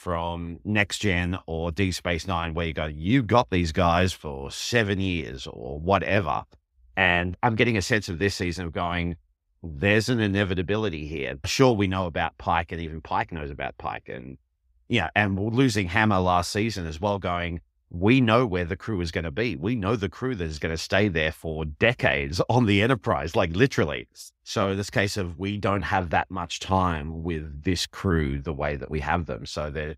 Next Gen or Deep Space Nine, where you go, you got these guys for seven years or whatever. And I'm getting a sense of this season of going, there's an inevitability here. Sure, we know about Pike, and even Pike knows about Pike. And yeah, and we're losing Hammer last season as well, going, we know where the crew is going to be. We know the crew that is going to stay there for decades on the Enterprise, like literally. So this case of we don't have that much time with this crew the way that we have them. So they,